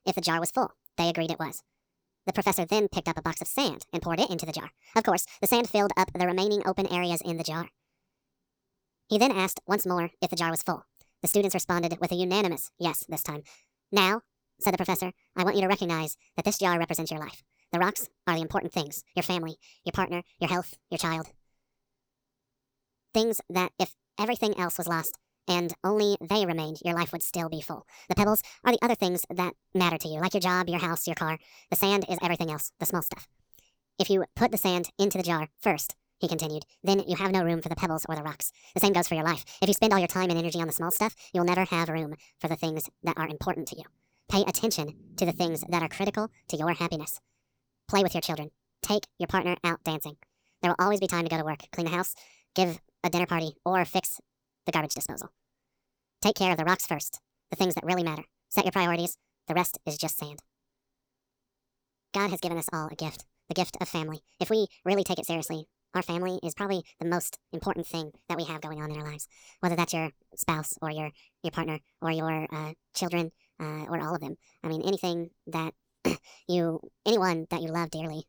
if the jar was full they agreed it was the professor then picked up a box of sand and poured it into the jar of course the sand filled up the remaining open areas in the jar he then asked once more if the jar was full, the students responded with a unanimous yes this time. Now, said the professor, I want you to recognize that this jar represents your life. The rocks are the important things your family, your partner, your health, your child. Things that, if everything else was lost, and only they remained, your life would still be full. The pebbles are the other things that matter to you, like your job, your house, your car. The sand is everything else, the small stuff. If you put the sand into the jar first, he continued, then you have no room for the pebbles or the rocks. The same goes for your life. If you spend all your time and energy on the small stuff, you will never have room. For the things that are important to you. Pay attention to the things that are critical to your happiness. Play with your children. Take your partner out dancing. There will always be time to go to work, clean the house, give a dinner party, or fix the garbage disposal. Take care of the rocks first, the things that really matter. Set your priorities. The rest is just sand. God has given us all a gift, the gift of family. If we really take it seriously, our family is probably the most important thing that we have going on in our lives, whether that's your spouse or your your partner or your uh, children, uh, or all of them. I mean, anything that. You, anyone that you love dearly,